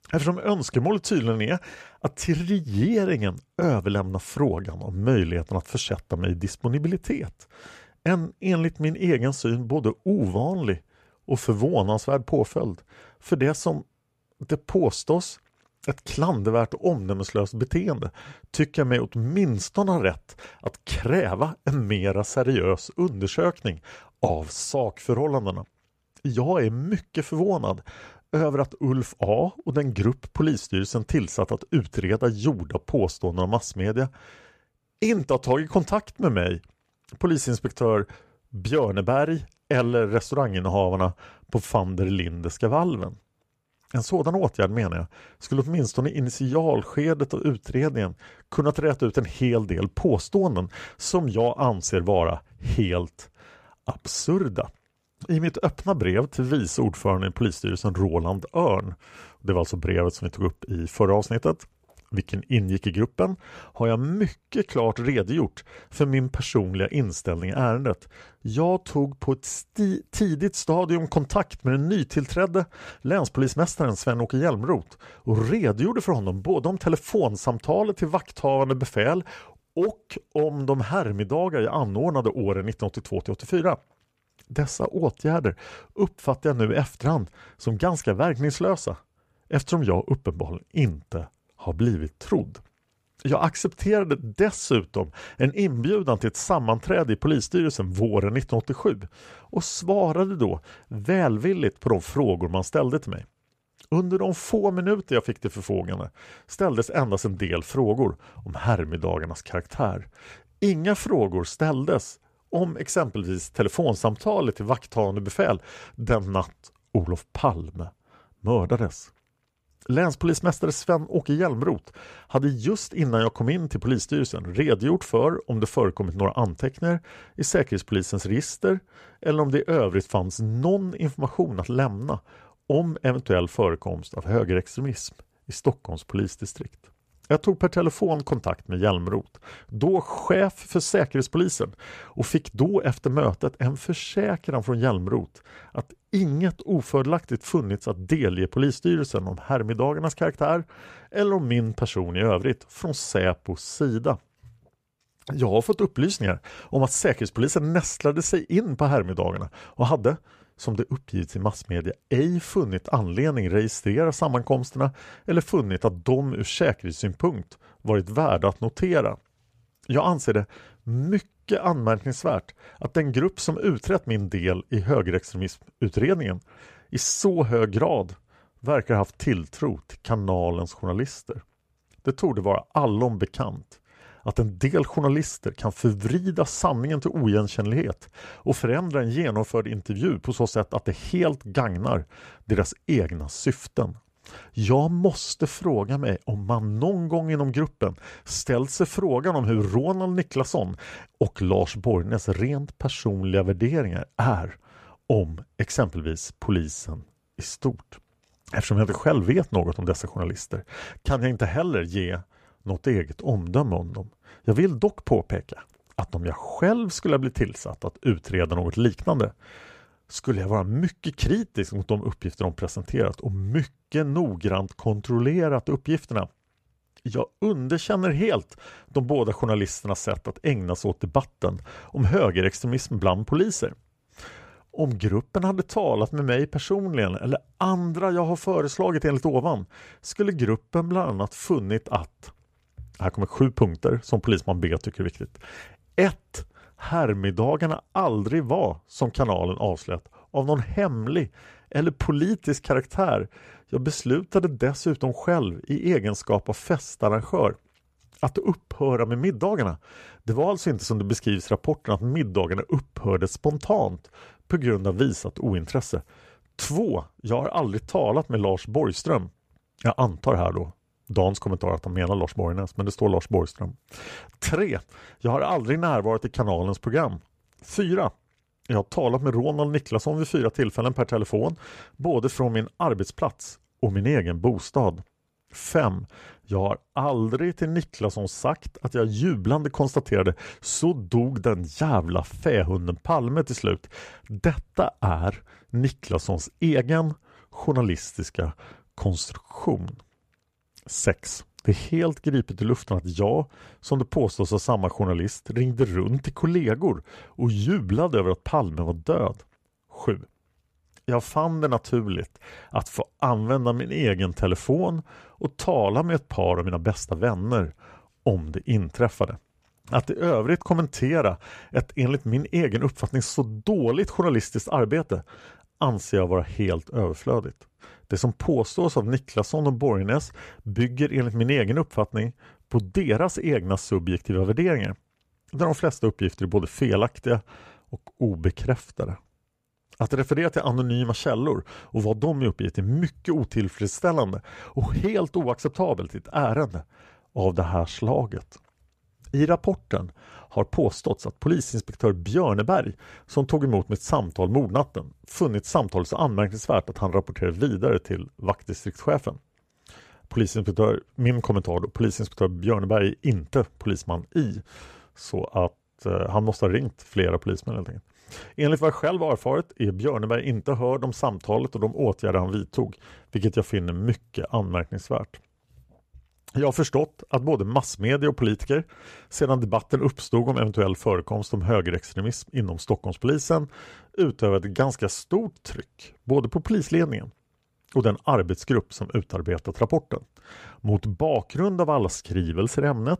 Eftersom önskemålet tydligen är att till regeringen överlämna frågan om möjligheten att försätta mig i disponibilitet. En enligt min egen syn både ovanlig och förvånansvärd påföljd för det som det påstås ett klandervärt och omdömeslöst beteende, tycker mig åtminstone har rätt att kräva en mera seriös undersökning av sakförhållandena. Jag är mycket förvånad över att Ulf A och den grupp polisstyrelsen tillsatt att utreda gjorda påståenden av massmedia, inte har tagit kontakt med mig polisinspektör Björneberg eller restauranginnehavarna på Fanderlindeska valven. En sådan åtgärd menar jag skulle åtminstone i initialskedet av utredningen kunna träta ut en hel del påståenden som jag anser vara helt absurda. I mitt öppna brev till vice i polisstyrelsen Roland Örn, det var alltså brevet som vi tog upp i förra avsnittet vilken ingick i gruppen har jag mycket klart redogjort för min personliga inställning i ärendet. Jag tog på ett sti- tidigt stadium kontakt med den nytillträdde länspolismästaren sven och Hjälmroth och redogjorde för honom både om telefonsamtalet till vakthavande befäl och om de härmiddagar jag anordnade åren 1982-84. Dessa åtgärder uppfattar jag nu i efterhand som ganska verkningslösa eftersom jag uppenbarligen inte har blivit trodd. Jag accepterade dessutom en inbjudan till ett sammanträde i polistyrelsen våren 1987 och svarade då välvilligt på de frågor man ställde till mig. Under de få minuter jag fick till förfogande ställdes endast en del frågor om härmiddagarnas karaktär. Inga frågor ställdes om exempelvis telefonsamtalet till vakthavande befäl den natt Olof Palme mördades. Länspolismästare Sven-Åke Hjälmroth hade just innan jag kom in till polisstyrelsen redogjort för om det förekommit några anteckningar i Säkerhetspolisens register eller om det i övrigt fanns någon information att lämna om eventuell förekomst av högerextremism i Stockholms polisdistrikt. Jag tog per telefon kontakt med Hjälmrot, då chef för Säkerhetspolisen, och fick då efter mötet en försäkran från Hjälmrot att inget ofördelaktigt funnits att delge polisstyrelsen om herrmiddagarnas karaktär eller om min person i övrigt från Säpos sida. Jag har fått upplysningar om att Säkerhetspolisen nästlade sig in på härmiddagarna och hade som det uppgivits i massmedia ej funnit anledning registrera sammankomsterna eller funnit att de ur säkerhetssynpunkt varit värda att notera. Jag anser det mycket anmärkningsvärt att den grupp som utrett min del i högerextremismutredningen i så hög grad verkar ha haft tilltro till kanalens journalister. Det tog det vara allom bekant att en del journalister kan förvrida sanningen till oigenkännlighet och förändra en genomförd intervju på så sätt att det helt gagnar deras egna syften. Jag måste fråga mig om man någon gång inom gruppen ställt sig frågan om hur Ronald Niklasson och Lars Borgnäs rent personliga värderingar är om exempelvis polisen i stort. Eftersom jag inte själv vet något om dessa journalister kan jag inte heller ge något eget omdöme om dem. Jag vill dock påpeka att om jag själv skulle bli tillsatt att utreda något liknande skulle jag vara mycket kritisk mot de uppgifter de presenterat och mycket noggrant kontrollerat uppgifterna. Jag underkänner helt de båda journalisternas sätt att ägna sig åt debatten om högerextremism bland poliser. Om gruppen hade talat med mig personligen eller andra jag har föreslagit enligt ovan skulle gruppen bland annat funnit att här kommer sju punkter som polisman B tycker är viktigt. 1. middagarna aldrig var, som kanalen avslöjat, av någon hemlig eller politisk karaktär. Jag beslutade dessutom själv i egenskap av festarrangör att upphöra med middagarna. Det var alltså inte som det beskrivs i rapporten att middagarna upphörde spontant på grund av visat ointresse. 2. Jag har aldrig talat med Lars Borgström. Jag antar här då. Dans kommentar att han menar Lars Borgnäs, men det står Lars Borgström. 3. Jag har aldrig närvarat i kanalens program. 4. Jag har talat med Ronald Niklasson vid fyra tillfällen per telefon, både från min arbetsplats och min egen bostad. 5. Jag har aldrig till Niklasson sagt att jag jublande konstaterade ”så dog den jävla fähunden Palme till slut”. Detta är Niklassons egen journalistiska konstruktion. 6. Det är helt gripet i luften att jag, som det påstås av samma journalist, ringde runt till kollegor och jublade över att Palme var död. 7. Jag fann det naturligt att få använda min egen telefon och tala med ett par av mina bästa vänner om det inträffade. Att i övrigt kommentera ett enligt min egen uppfattning så dåligt journalistiskt arbete anser jag vara helt överflödigt. Det som påstås av Niklasson och Borgnäs bygger enligt min egen uppfattning på deras egna subjektiva värderingar där de flesta uppgifter är både felaktiga och obekräftade. Att referera till anonyma källor och vad de är uppgift är mycket otillfredsställande och helt oacceptabelt i ett ärende av det här slaget. I rapporten har påståtts att polisinspektör Björneberg som tog emot mitt samtal mordnatten funnit samtal så anmärkningsvärt att han rapporterar vidare till vaktdistriktschefen. Min kommentar då, polisinspektör Björneberg är inte polisman i, så att eh, han måste ha ringt flera polismän. Eller någonting. Enligt vad jag själv erfarit är Björneberg inte hörd om samtalet och de åtgärder han vidtog, vilket jag finner mycket anmärkningsvärt. Jag har förstått att både massmedia och politiker, sedan debatten uppstod om eventuell förekomst om högerextremism inom Stockholmspolisen utövade ganska stort tryck både på polisledningen och den arbetsgrupp som utarbetat rapporten. Mot bakgrund av alla skrivelser i